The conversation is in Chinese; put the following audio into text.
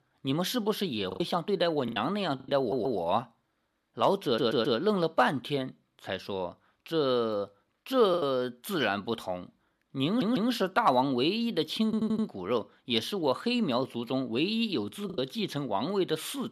你们是不是也会像对待我娘那样对待我？老者愣了半天，才说：“这这自然不同。您是大王唯一的亲骨肉，也是我黑苗族中唯一有资格继承王位的世